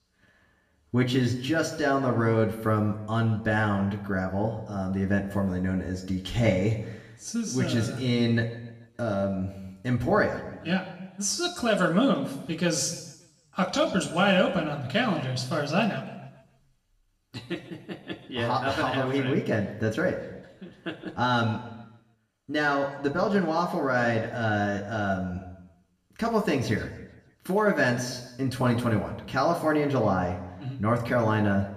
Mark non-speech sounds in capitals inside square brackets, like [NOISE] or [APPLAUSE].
which is just down the road from Unbound Gravel, um, the event formerly known as DK, is, which uh, is in um, Emporia. Yeah. This is a clever move because October's wide open on the calendar, as far as I know. [LAUGHS] yeah. Ha- Hol- Halloween it. weekend. That's right. [LAUGHS] um, now, the Belgian Waffle Ride, a uh, um, couple of things here four events in 2021 california in july mm-hmm. north carolina